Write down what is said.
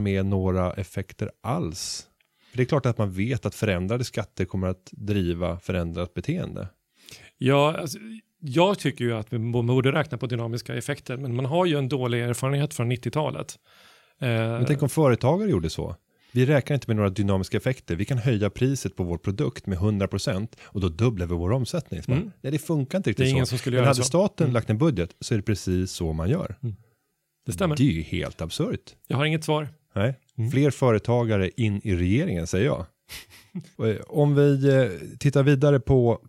med några effekter alls? Det är klart att man vet att förändrade skatter kommer att driva förändrat beteende. Ja, alltså, jag tycker ju att man borde räkna på dynamiska effekter, men man har ju en dålig erfarenhet från 90 nittiotalet. Tänk om företagare gjorde så. Vi räknar inte med några dynamiska effekter. Vi kan höja priset på vår produkt med 100% procent och då dubblar vi vår omsättning. Bara, mm. nej, det funkar inte riktigt det är ingen så. Som skulle men göra hade så. staten mm. lagt en budget så är det precis så man gör. Mm. Det, det, stämmer. det är ju helt absurt. Jag har inget svar. Nej? Mm. Fler företagare in i regeringen säger jag. om vi tittar vidare på,